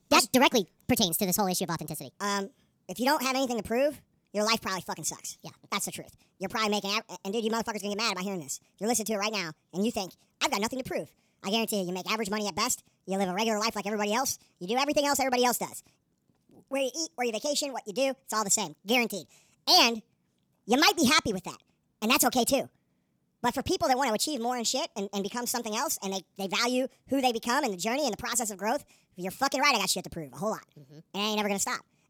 Push. that directly. Pertains to this whole issue of authenticity. Um, if you don't have anything to prove, your life probably fucking sucks. Yeah, that's the truth. You're probably making av- and dude, you motherfuckers are gonna get mad about hearing this. If you're listening to it right now, and you think I've got nothing to prove. I guarantee you, you make average money at best. You live a regular life like everybody else. You do everything else everybody else does. Where you eat, where you vacation, what you do—it's all the same, guaranteed. And you might be happy with that, and that's okay too. But for people that want to achieve more shit and shit and become something else, and they, they value who they become and the journey and the process of growth, you're fucking right. I got shit to prove a whole lot. Mm-hmm. And I ain't never gonna stop.